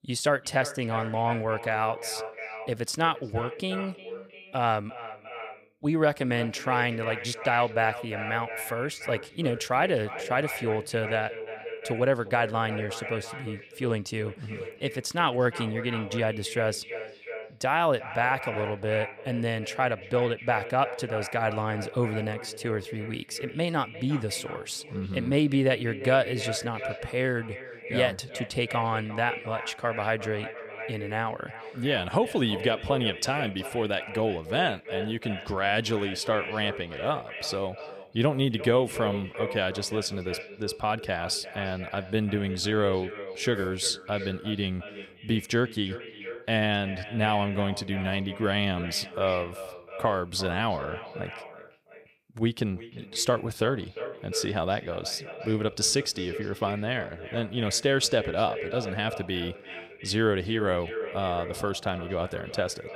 you start testing on long workouts if it's not working um, we recommend trying to like just dial back the amount first like you know try to try to fuel to that to whatever guideline you're supposed to be fueling to mm-hmm. if it's not working you're getting gi distress dial it back a little bit and then try to build it back up to those guidelines over the next 2 or 3 weeks. It may not be the source. Mm-hmm. It may be that your gut is just not prepared yeah. yet to take on that much carbohydrate in an hour. Yeah, and hopefully you've got plenty of time before that goal event and you can gradually start ramping it up. So, you don't need to go from okay, I just listened to this this podcast and I've been doing zero sugars, I've been eating beef jerky and now I'm going to do 90 grams of carbs an hour. Like, we can start with 30 and see how that goes. Move it up to 60 if you're fine there. Then, you know, stair step it up. It doesn't have to be zero to hero uh, the first time you go out there and test it.